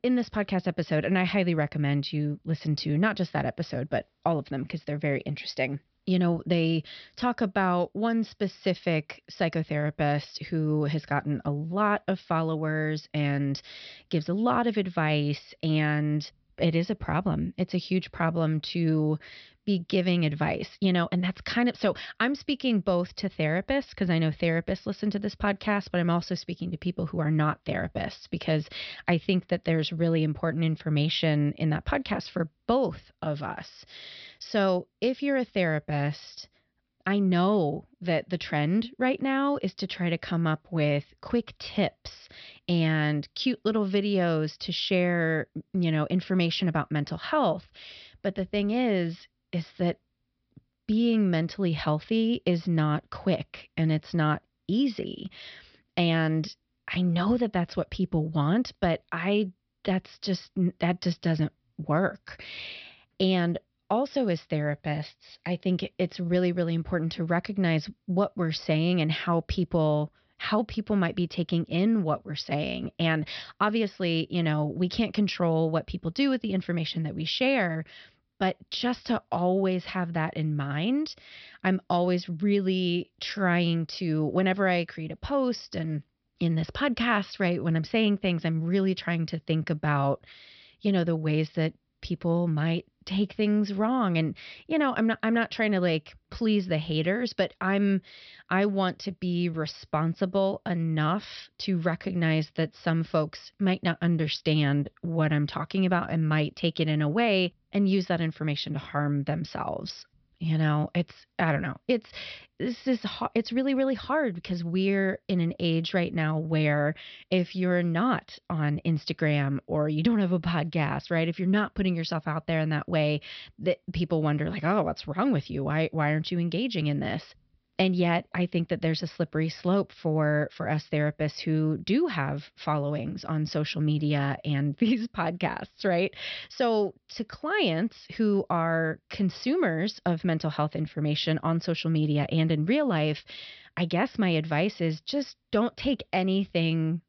in this podcast episode, and I highly recommend you listen to not just that episode, but all of them because they're very interesting. You know, they talk about one specific psychotherapist who has gotten a lot of followers and gives a lot of advice and. It is a problem. It's a huge problem to be giving advice, you know, and that's kind of so. I'm speaking both to therapists because I know therapists listen to this podcast, but I'm also speaking to people who are not therapists because I think that there's really important information in that podcast for both of us. So if you're a therapist, I know that the trend right now is to try to come up with quick tips and cute little videos to share, you know, information about mental health, but the thing is is that being mentally healthy is not quick and it's not easy. And I know that that's what people want, but I that's just that just doesn't work. And also as therapists i think it's really really important to recognize what we're saying and how people how people might be taking in what we're saying and obviously you know we can't control what people do with the information that we share but just to always have that in mind i'm always really trying to whenever i create a post and in this podcast right when i'm saying things i'm really trying to think about you know the ways that people might take things wrong and you know i'm not i'm not trying to like please the haters but i'm i want to be responsible enough to recognize that some folks might not understand what i'm talking about and might take it in a way and use that information to harm themselves you know it's i don't know it's this is it's really really hard because we're in an age right now where if you're not on Instagram or you don't have a podcast right if you're not putting yourself out there in that way that people wonder like oh what's wrong with you why why aren't you engaging in this and yet i think that there's a slippery slope for for us therapists who do have followings on social media and these podcasts right so to clients who are consumers of mental health information on social media and in real life i guess my advice is just don't take anything